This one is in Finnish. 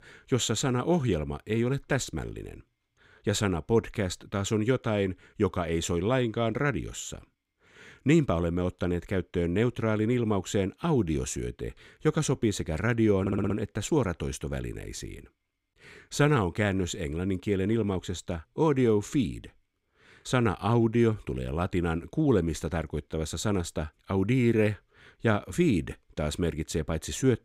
jossa sana ohjelma ei ole täsmällinen. Ja sana podcast taas on jotain, joka ei soi lainkaan radiossa. Niinpä olemme ottaneet käyttöön neutraalin ilmaukseen audiosyöte, joka sopii sekä radioon että suoratoistovälineisiin. Sana on käännös englannin kielen ilmauksesta audio feed. Sana audio tulee latinan kuulemista tarkoittavassa sanasta audire, ja feed taas merkitsee paitsi